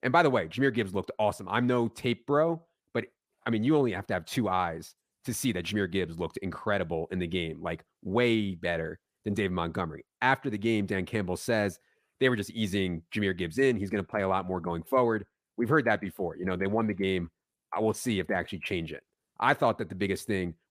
and by the way, Jameer Gibbs looked awesome. I'm no tape bro, but I mean, you only have to have two eyes to see that Jameer Gibbs looked incredible in the game, like way better than David Montgomery. After the game, Dan Campbell says they were just easing Jameer Gibbs in. He's going to play a lot more going forward. We've heard that before. You know, they won the game. I will see if they actually change it. I thought that the biggest thing